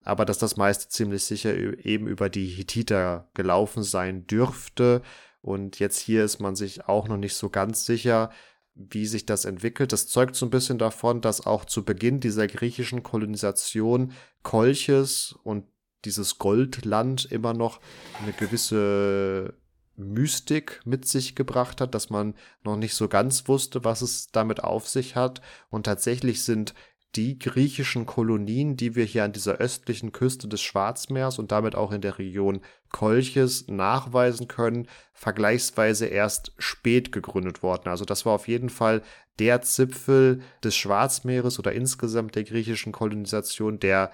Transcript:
aber dass das meiste ziemlich sicher eben über die Hittiter gelaufen sein dürfte. Und jetzt hier ist man sich auch noch nicht so ganz sicher, wie sich das entwickelt. Das zeugt so ein bisschen davon, dass auch zu Beginn dieser griechischen Kolonisation Kolches und dieses Goldland immer noch eine gewisse Mystik mit sich gebracht hat, dass man noch nicht so ganz wusste, was es damit auf sich hat. Und tatsächlich sind die griechischen Kolonien, die wir hier an dieser östlichen Küste des Schwarzmeers und damit auch in der Region Kolches nachweisen können, vergleichsweise erst spät gegründet worden. Also das war auf jeden Fall der Zipfel des Schwarzmeeres oder insgesamt der griechischen Kolonisation, der